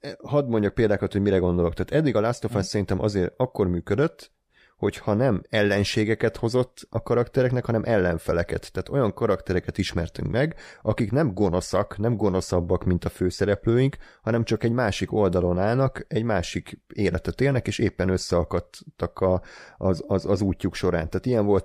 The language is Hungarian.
hadd mondjak példákat, hogy mire gondolok, tehát eddig a Last of Us szerintem azért akkor működött, ha nem ellenségeket hozott a karaktereknek, hanem ellenfeleket, tehát olyan karaktereket ismertünk meg, akik nem gonoszak, nem gonoszabbak, mint a főszereplőink, hanem csak egy másik oldalon állnak, egy másik életet élnek, és éppen összeakadtak a, az, az, az útjuk során, tehát ilyen